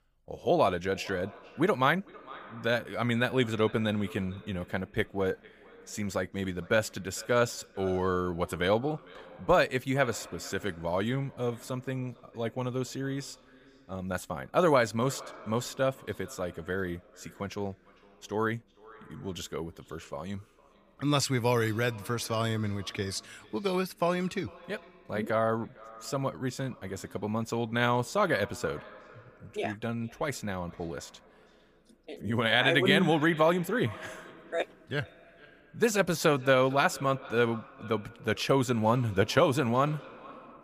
a whole lot of Judge Dread. We don't mind. That I mean, that leaves it open, then we can, you know, kind of pick what seems like maybe the best to discuss or what's available but if you have a specific volume of something like one of those series um, that's fine otherwise most most stuff if it's like a very sequential story we'll just go with the first volume unless we've already read the first volume in which case we'll go with volume two yep like mm-hmm. our somewhat recent I guess a couple months old now saga episode yeah. we've done twice now on pull list if you want to add it I again wouldn't... we'll read volume three right yeah this episode, though, last month, the, the the chosen one, the chosen one,